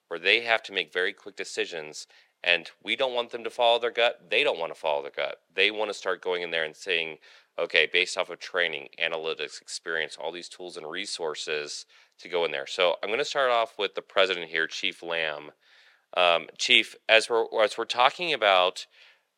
where they have to make very quick decisions. And we don't want them to follow their gut. They don't want to follow their gut. They want to start going in there and saying, okay, based off of training, analytics, experience, all these tools and resources to go in there. So I'm going to start off with the president here, Chief Lamb. Um, Chief, as we're, as we're talking about,